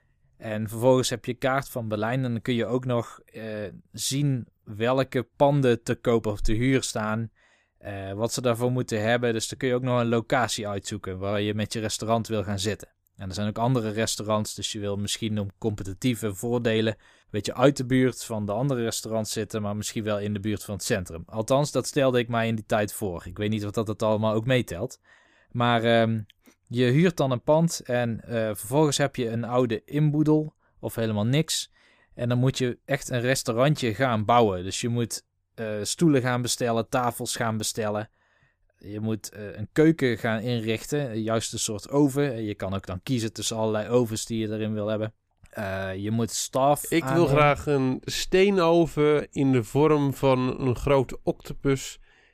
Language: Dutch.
En vervolgens heb je kaart van Berlijn. En dan kun je ook nog uh, zien welke panden te koop of te huur staan. Uh, wat ze daarvoor moeten hebben. Dus dan kun je ook nog een locatie uitzoeken. waar je met je restaurant wil gaan zitten. En er zijn ook andere restaurants. Dus je wil misschien om competitieve voordelen. een beetje uit de buurt van de andere restaurant zitten. maar misschien wel in de buurt van het centrum. Althans, dat stelde ik mij in die tijd voor. Ik weet niet wat dat het allemaal ook meetelt. Maar uh, je huurt dan een pand. en uh, vervolgens heb je een oude inboedel. of helemaal niks. En dan moet je echt een restaurantje gaan bouwen. Dus je moet. Uh, stoelen gaan bestellen, tafels gaan bestellen. Je moet uh, een keuken gaan inrichten. De juiste soort oven. Je kan ook dan kiezen tussen allerlei ovens die je erin wil hebben. Uh, je moet staven. Ik aandringen. wil graag een steenoven in de vorm van een grote octopus.